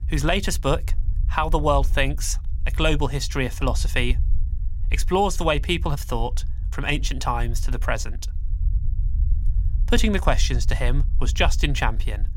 whose latest book, How the World Thinks, a Global History of Philosophy explores the way people have thought from ancient times to the present. Putting the questions to him was Justin Champion,